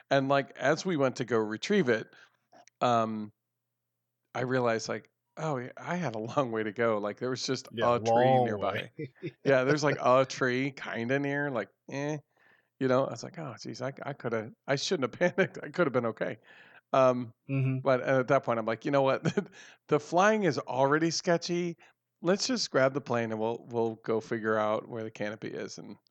and like as we went to go retrieve it um i realized like Oh, I had a long way to go. Like there was just yeah, a tree nearby. yeah, there's like a tree kind of near. Like, eh, you know, I was like, oh, jeez, I, I could have, I shouldn't have panicked. I could have been okay. Um, mm-hmm. But and at that point, I'm like, you know what? the flying is already sketchy. Let's just grab the plane and we'll we'll go figure out where the canopy is and